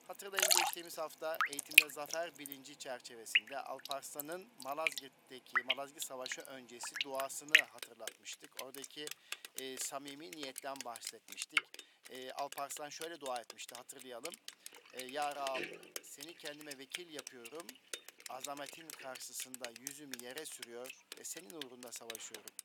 Hatırlayın geçtiğimiz hafta eğitimde zafer bilinci çerçevesinde Alparslan'ın Malazgirt'teki Malazgirt Savaşı öncesi duasını hatırlatmıştık. Oradaki e, samimi niyetten bahsetmiştik. E, Alparslan şöyle dua etmişti hatırlayalım. E, ya Rab seni kendime vekil yapıyorum azametin karşısında yüzümü yere sürüyor ve senin uğrunda savaşıyorum.